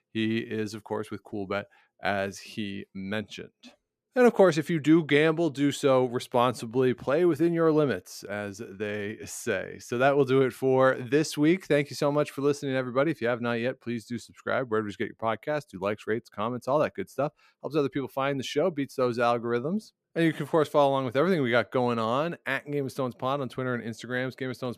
he is, of course, with CoolBet, as he mentioned. And of course, if you do gamble, do so responsibly. Play within your limits, as they say. So, that will do it for this week. Thank you so much for listening, everybody. If you have not yet, please do subscribe. Wherever you get your podcast, do likes, rates, comments, all that good stuff. Helps other people find the show, beats those algorithms. And you can, of course, follow along with everything we got going on at Game of Stones Pod on Twitter and Instagram. It's Game of Stones